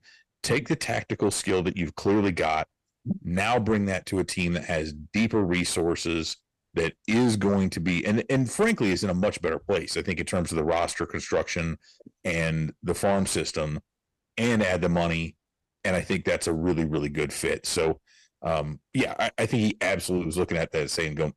take the tactical skill that you've clearly got, now bring that to a team that has deeper resources, that is going to be, and and frankly, is in a much better place. I think in terms of the roster construction and the farm system, and add the money, and I think that's a really, really good fit. So, um, yeah, I, I think he absolutely was looking at that, saying, "Go,